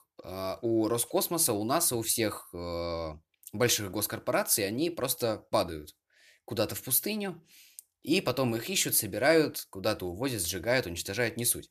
э, у Роскосмоса, у нас, у всех э, больших госкорпораций, они просто падают куда-то в пустыню, и потом их ищут, собирают, куда-то увозят, сжигают, уничтожают, не